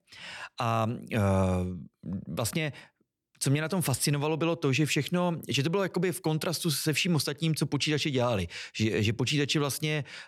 A vlastně, co mě na tom fascinovalo, bylo to, že všechno, že to bylo jakoby v kontrastu se vším ostatním, co počítači dělali. Že počítači vlastně